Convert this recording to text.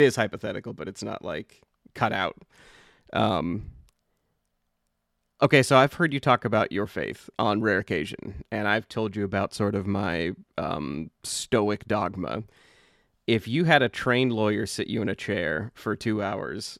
is hypothetical but it's not like cut out um, Okay, so I've heard you talk about your faith on rare occasion, and I've told you about sort of my um, stoic dogma. If you had a trained lawyer sit you in a chair for two hours